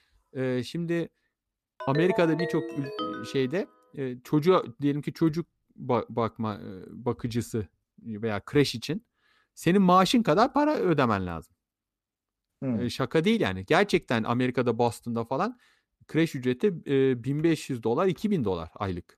şimdi Amerika'da birçok şeyde çocuğa diyelim ki çocuk bakma bakıcısı veya kreş için senin maaşın kadar para ödemen lazım. Hmm. Şaka değil yani. Gerçekten Amerika'da Boston'da falan kreş ücreti 1500 dolar, 2000 dolar aylık.